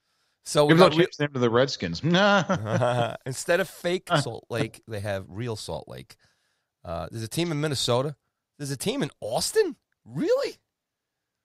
Give it name to the Redskins. Nah. uh, instead of fake Salt Lake, they have real Salt Lake. Uh, there's a team in Minnesota. There's a team in Austin? Really?